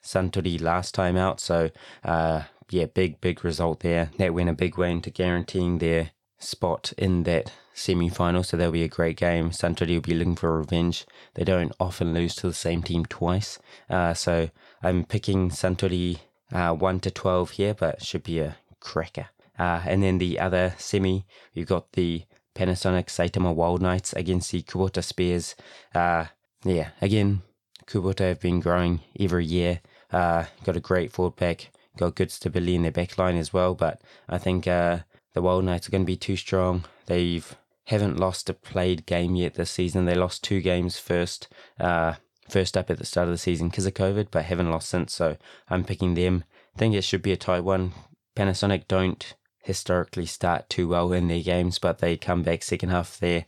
santori last time out so uh yeah big big result there that went a big way into guaranteeing their spot in that semi-final so that'll be a great game Santori will be looking for revenge they don't often lose to the same team twice uh so I'm picking Santori uh 1 to 12 here but it should be a cracker uh and then the other semi you've got the Panasonic Saitama Wild Knights against the Kubota Spears uh yeah again Kubota have been growing every year uh got a great forward pack got good stability in their back line as well but I think uh the Wild Knights are going to be too strong. They haven't have lost a played game yet this season. They lost two games first uh, first up at the start of the season because of COVID, but haven't lost since. So I'm picking them. I think it should be a tight one. Panasonic don't historically start too well in their games, but they come back second half. Their